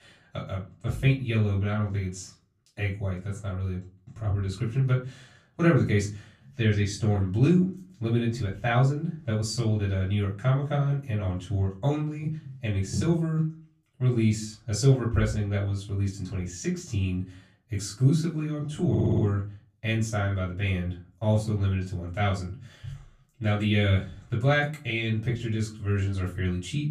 a, a a faint yellow, but I don't think it's egg white that's not really a proper description, but whatever the case, there's a storm blue limited to a thousand that was sold at a new york comic con and on tour only, and a silver release a silver pressing that was released in twenty sixteen exclusively on tour and signed by the band, also limited to one thousand now the uh the black and picture disc versions are fairly cheap